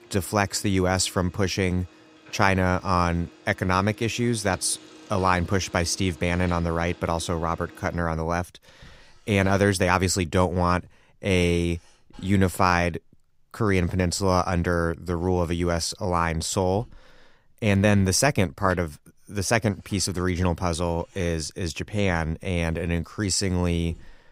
deflects the U.S from pushing China on economic issues. That's a line pushed by Steve Bannon on the right, but also Robert Cutner on the left and others they obviously don't want a unified, Korean Peninsula under the rule of a U.S. aligned Seoul. And then the second part of the second piece of the regional puzzle is is Japan and an increasingly